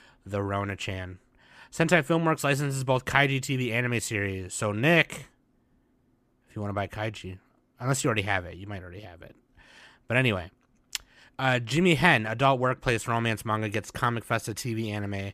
the Rona-chan. Sentai Filmworks licenses both Kaiji TV anime series. So Nick, if you want to buy Kaiji, unless you already have it, you might already have it. But anyway, uh, Jimmy Hen, adult workplace romance manga gets Comic Festa TV anime.